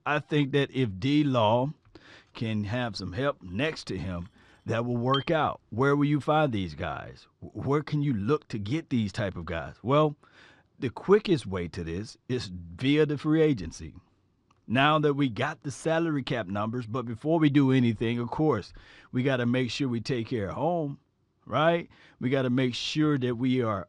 i think that if d law can have some help next to him that will work out where will you find these guys where can you look to get these type of guys well the quickest way to this is via the free agency now that we got the salary cap numbers but before we do anything of course we got to make sure we take care of home right we got to make sure that we are